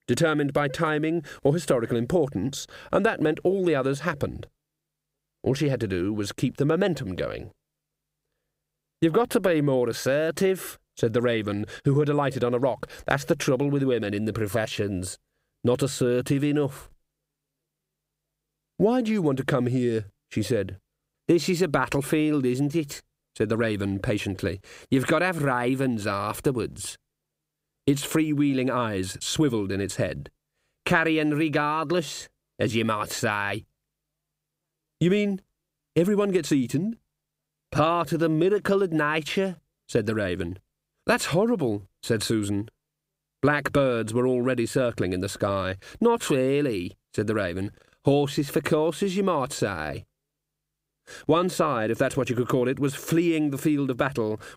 determined by timing or historical importance, and that meant all the others happened. All she had to do was keep the momentum going. You've got to be more assertive said the raven who had alighted on a rock that's the trouble with women in the professions not assertive enough why do you want to come here she said this is a battlefield isn't it said the raven patiently you've got to have raven's afterwards. its free wheeling eyes swiveled in its head carrying regardless as you might say you mean everyone gets eaten part of the miracle of nature said the raven. That's horrible, said Susan. Black birds were already circling in the sky. Not really, said the raven. Horses for courses, you might say. One side, if that's what you could call it, was fleeing the field of battle